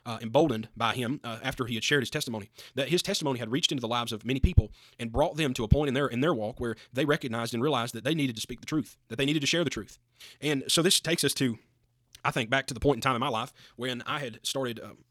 uh, emboldened by him uh, after he had shared his testimony that his testimony had reached into the lives of many people and brought them to a point in their in their walk where they recognized and realized that they needed to speak the truth that they needed to share the truth and so this takes us to i think back to the point in time in my life when i had started um,